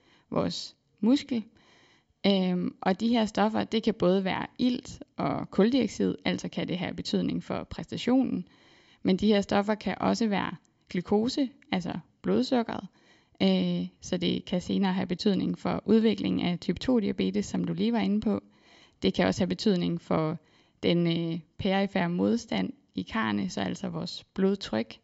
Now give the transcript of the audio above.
vores muskel, Øhm, og de her stoffer, det kan både være ilt og koldioxid, altså kan det have betydning for præstationen. Men de her stoffer kan også være glukose, altså blodsukkeret, øh, så det kan senere have betydning for udviklingen af type 2-diabetes, som du lige var inde på. Det kan også have betydning for den øh, perifære modstand i karne, så altså vores blodtryk.